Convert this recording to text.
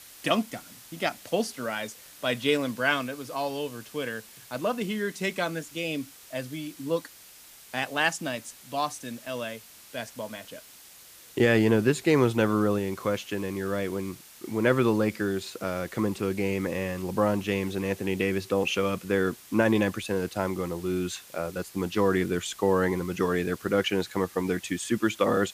dunked on he got polsterized by jalen brown it was all over twitter i'd love to hear your take on this game as we look at last night's boston la Basketball matchup. Yeah, you know, this game was never really in question. And you're right. when Whenever the Lakers uh, come into a game and LeBron James and Anthony Davis don't show up, they're 99% of the time going to lose. Uh, that's the majority of their scoring and the majority of their production is coming from their two superstars.